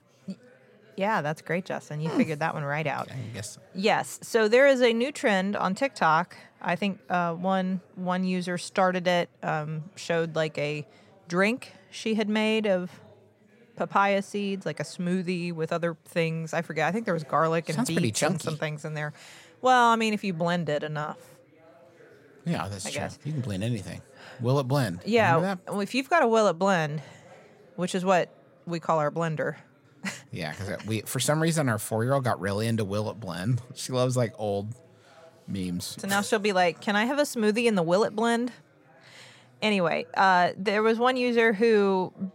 Yeah, that's great, Justin. You mm. figured that one right out. Okay, I guess so. Yes. So there is a new trend on TikTok. I think uh, one, one user started it, um, showed like a drink she had made of. Papaya seeds, like a smoothie with other things. I forget. I think there was garlic and beans and some things in there. Well, I mean, if you blend it enough, yeah, that's I true. Guess. You can blend anything. Will it blend? Yeah, you that? if you've got a Will it Blend, which is what we call our blender. yeah, because we for some reason our four year old got really into Will it Blend. She loves like old memes. So now she'll be like, "Can I have a smoothie in the Will it Blend?" Anyway, uh, there was one user who